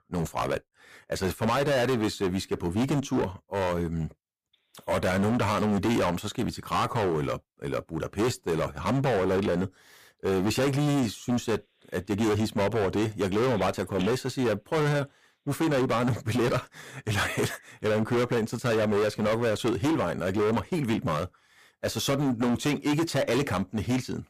nogle fravalg altså for mig der er det hvis vi skal på weekendtur og, øh, og der er nogen der har nogle idéer om så skal vi til Krakow eller, eller Budapest eller Hamburg eller et eller andet hvis jeg ikke lige synes at, at jeg gider hisse mig op over det jeg glæder mig bare til at komme med så siger jeg prøv at her nu finder I bare nogle billetter eller, eller eller en køreplan, så tager jeg med, jeg skal nok være sød hele vejen, og jeg glæder mig helt vildt meget. Altså sådan nogle ting, ikke tage alle kampene hele tiden,